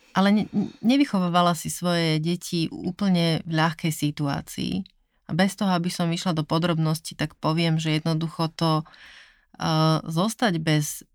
ale nevychovávala si svoje deti úplne v ľahkej situácii. A bez toho, aby som išla do podrobností, tak poviem, že jednoducho to a, zostať bez